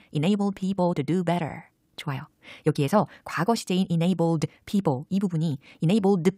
enabled people to do better. 좋아요. 여기에서 과거 시제인 enabled people 이 부분이 enabled the